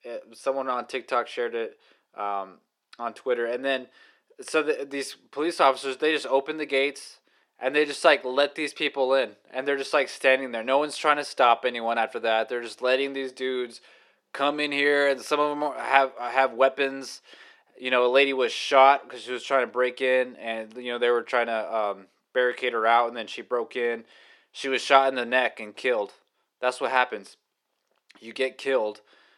it, someone on tiktok shared it um, on twitter and then so the, these police officers they just open the gates and they just like let these people in and they're just like standing there no one's trying to stop anyone after that they're just letting these dudes come in here and some of them have, have weapons you know, a lady was shot cuz she was trying to break in and you know they were trying to um barricade her out and then she broke in. She was shot in the neck and killed. That's what happens. You get killed